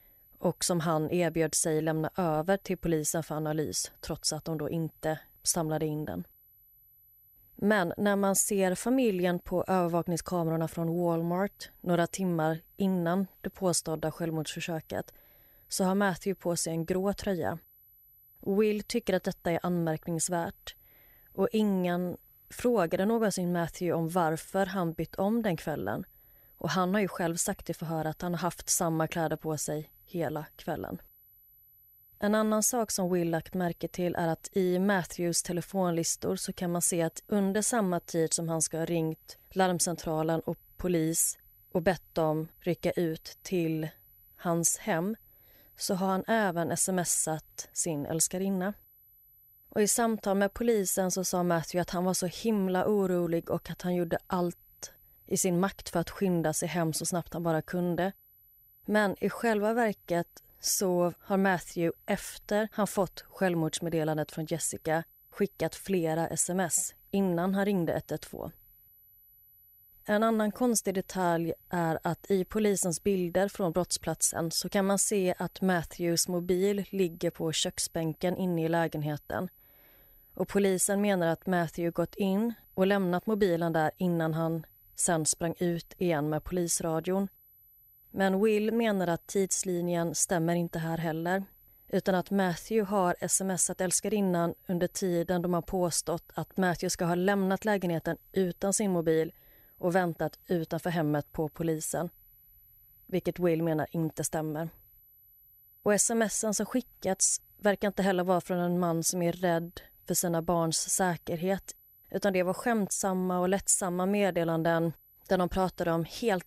och som han erbjöd sig lämna över till polisen för analys trots att de då inte samlade in den. Men när man ser familjen på övervakningskamerorna från Walmart några timmar innan det påstådda självmordsförsöket så har Matthew på sig en grå tröja. Will tycker att detta är anmärkningsvärt. och Ingen frågade någonsin Matthew om varför han bytt om den kvällen och Han har ju själv sagt i förhör att han har haft samma kläder på sig hela kvällen. En annan sak som Will lagt märke till är att i Matthews telefonlistor så kan man se att under samma tid som han ska ha ringt larmcentralen och polis och bett dem rycka ut till hans hem så har han även smsat sin älskarinna. I samtal med polisen så sa Matthew att han var så himla orolig och att han gjorde allt i sin makt för att skynda sig hem så snabbt han bara kunde. Men i själva verket så har Matthew efter han fått självmordsmeddelandet från Jessica skickat flera sms innan han ringde 112. En annan konstig detalj är att i polisens bilder från brottsplatsen så kan man se att Matthews mobil ligger på köksbänken inne i lägenheten. Och polisen menar att Matthew gått in och lämnat mobilen där innan han sen sprang ut igen med polisradion. Men Will menar att tidslinjen stämmer inte här heller utan att Matthew har smsat innan under tiden de har påstått att Matthew ska ha lämnat lägenheten utan sin mobil och väntat utanför hemmet på polisen, vilket Will menar inte stämmer. Och smsen som skickats verkar inte heller vara från en man som är rädd för sina barns säkerhet utan det var skämtsamma och lättsamma meddelanden där de pratade om